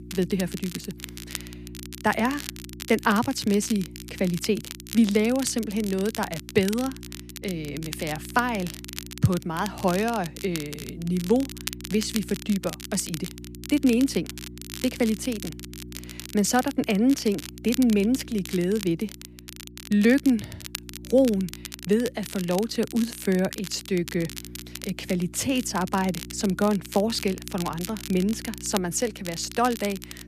ved det her fordybelse. Der er den arbejdsmæssige kvalitet. Vi laver simpelthen noget, der er bedre, øh, med færre fejl på et meget højere øh, niveau, hvis vi fordyber os i det. Det er den ene ting, det er kvaliteten. Men så er der den anden ting, det er den menneskelige glæde ved det. Lykken, roen ved at få lov til at udføre et stykke kvalitetsarbejde, som gør en forskel for nogle andre mennesker, som man selv kan være stolt af,